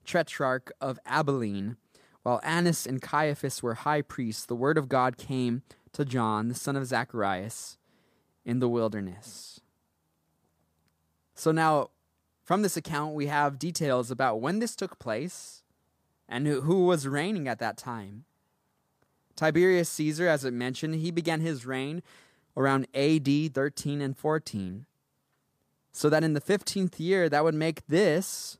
tetrarch of Abilene, while Annas and Caiaphas were high priests, the word of God came to John, the son of Zacharias, in the wilderness. So now, from this account, we have details about when this took place and who was reigning at that time. Tiberius Caesar, as it mentioned, he began his reign around AD 13 and 14. So that in the 15th year, that would make this